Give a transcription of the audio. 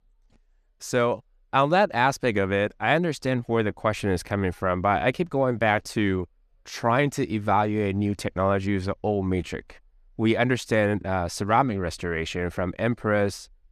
so on that aspect of it i understand where the question is coming from but i keep going back to trying to evaluate new technologies the old metric we understand uh, ceramic restoration from empress